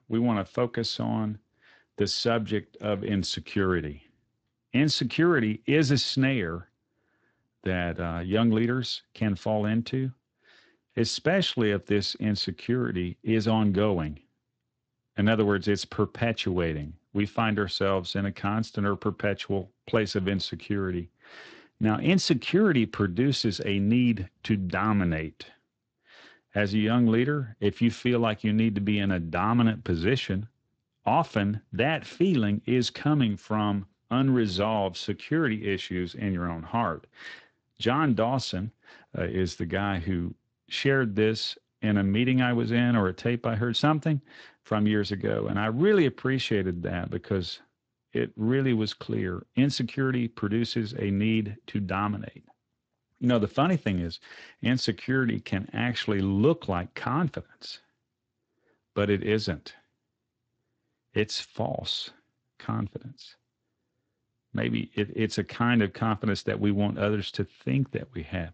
we want to focus on the subject of insecurity. Insecurity is a snare that uh, young leaders can fall into, especially if this insecurity is ongoing. In other words, it's perpetuating. We find ourselves in a constant or perpetual place of insecurity. Now, insecurity produces a need to dominate. As a young leader, if you feel like you need to be in a dominant position, often that feeling is coming from unresolved security issues in your own heart. John Dawson uh, is the guy who shared this in a meeting I was in or a tape I heard, something from years ago. And I really appreciated that because it really was clear insecurity produces a need to dominate. You know, the funny thing is, insecurity can actually look like confidence, but it isn't. It's false confidence. Maybe it, it's a kind of confidence that we want others to think that we